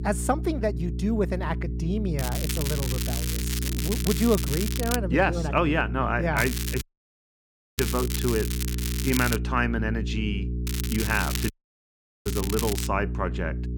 As something that you do within academia, it's a little rebellious. W- would you agree, Karen? I mean, yes. Academic- oh, yeah. No. I, yeah. I Especially devote to it the amount of time and energy you have to as a little side project,